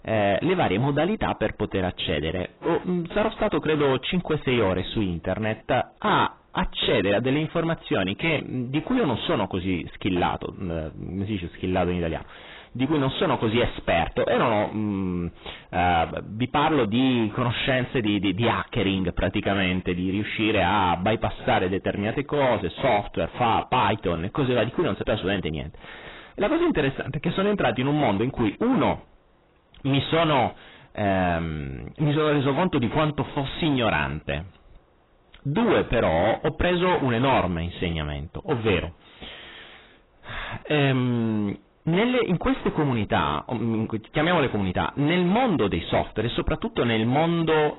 Eh, le varie modalità per poter accedere o, sarò stato credo 5-6 ore su internet a accedere a delle informazioni che, di cui io non sono così schillato come eh, si dice schillato in italiano di cui non sono così esperto erano mh, eh, vi parlo di conoscenze di, di, di hackering praticamente di riuscire a bypassare determinate cose software, fa, python cose va, di cui non sapevo assolutamente niente e la cosa interessante è che sono entrato in un mondo in cui uno mi sono, ehm, mi sono reso conto di quanto fossi ignorante. Due però ho preso un enorme insegnamento, ovvero, ehm, nelle, in queste comunità, in, in, chiamiamole comunità, nel mondo dei software e soprattutto nel mondo